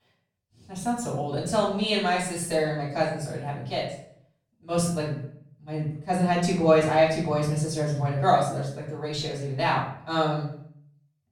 sounds so old until me and my sister and my cousin started having kids most of like my cousin had two boys. I have two boys. My sister has a boy and a girl. So there's like the ratios evened out. Um,